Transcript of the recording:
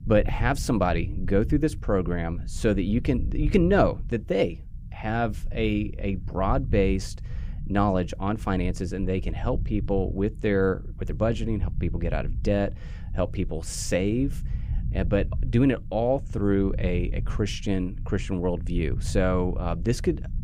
but have somebody go through this program so that you can, you can know that they have a, a broad-based knowledge on finances and they can help people with their, with their budgeting, help people get out of debt, help people save, but doing it all through a, a Christian Christian worldview. So uh, this could